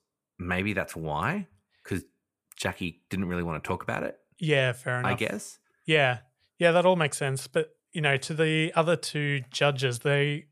maybe that's why because Jackie didn't really want to talk about it. Yeah, fair enough. I guess. Yeah, yeah, that all makes sense. But, you know, to the other two judges, they –